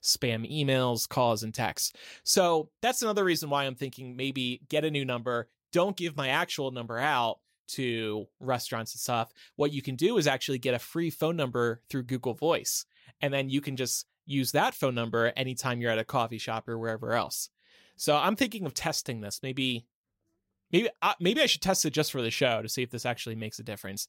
spam emails, calls, and texts. So that's another reason why I'm thinking maybe get a new number. Don't give my actual number out to restaurants and stuff. What you can do is actually get a free phone number through Google Voice. And then you can just use that phone number anytime you're at a coffee shop or wherever else. So I'm thinking of testing this. Maybe, maybe, uh, maybe I should test it just for the show to see if this actually makes a difference.